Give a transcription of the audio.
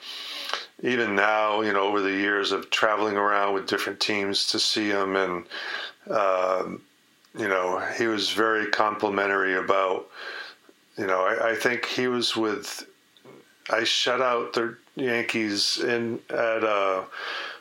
even now, you know, over the years of traveling around with different teams to see him, and uh, you know, he was very complimentary about. You know, I, I think he was with. I shut out the Yankees in at